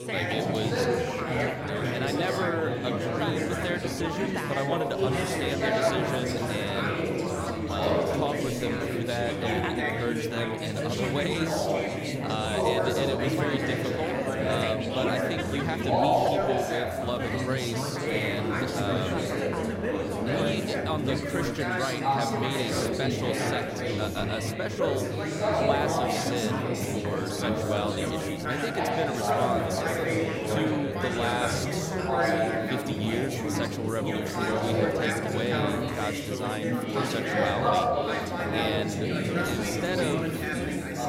Like it was. You know, and I never agreed with their decision, but I wanted to understand their decision and um, talk with them through that and encourage them in other ways. Uh, and and it was very difficult. Um, but I think you have to meet people with love and grace. And um, we on the Christian right have made a special sect, a, a special class of sin for sexuality issues, and I think it's been a response to the last fifty years of the sexual revolution where we have taken away God's design for sexuality. And instead of